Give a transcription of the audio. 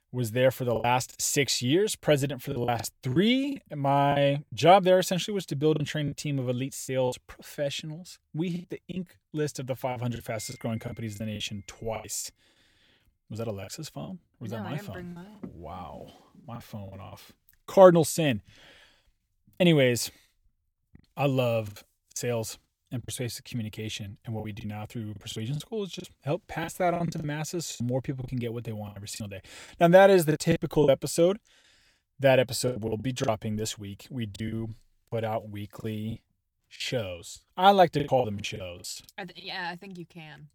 Was there for the last six years, president for the last three. My job there essentially was to build and train a team of elite sales professionals. We hit the Inc. list of the 500 fastest-growing companies in the nation twice. Was that Alexa's phone? Was no, that my I didn't phone? Bring mine. Wow. My phone went off. Cardinal sin anyways i love sales and persuasive communication and what we do now through persuasion school is just help pass that on to the masses so more people can get what they want every single day now that is the typical episode that episode will be dropping this week we do put out weekly shows i like to call them shows yeah i think you can